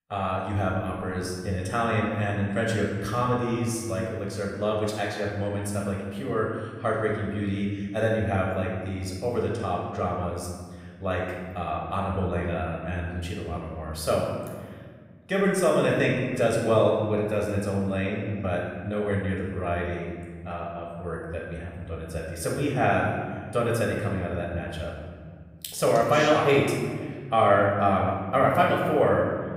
Uh, you have operas in Italian and in French. You have comedies like Elixir of Love, which actually have moments of like pure heartbreaking beauty. And then you have like these over the top dramas like uh, Anna Bolena and Lucia di Lammermoor. So Gilbert and Sullivan, I think, does well what it does in its own lane, but nowhere near the variety uh, of work that we have from Donizetti. So we have Donizetti coming out of that matchup. So our final Shocking. eight. Our um our, our final four